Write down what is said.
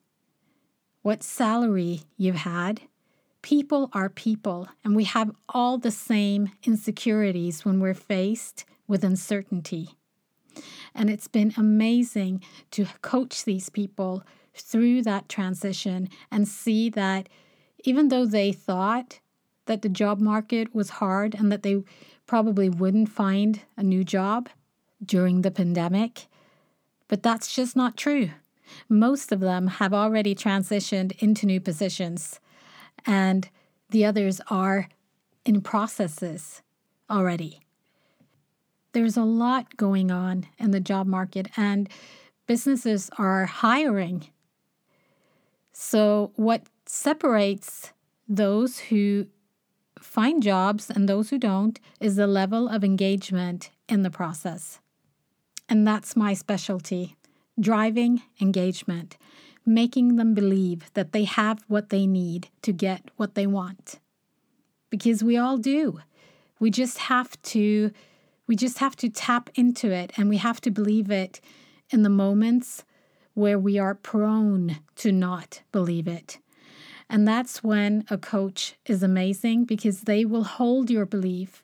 what salary you've had, people are people. And we have all the same insecurities when we're faced with uncertainty. And it's been amazing to coach these people through that transition and see that even though they thought that the job market was hard and that they, Probably wouldn't find a new job during the pandemic, but that's just not true. Most of them have already transitioned into new positions, and the others are in processes already. There's a lot going on in the job market, and businesses are hiring. So, what separates those who Find jobs and those who don't is the level of engagement in the process. And that's my specialty driving engagement, making them believe that they have what they need to get what they want. Because we all do. We just have to, we just have to tap into it and we have to believe it in the moments where we are prone to not believe it. And that's when a coach is amazing because they will hold your belief.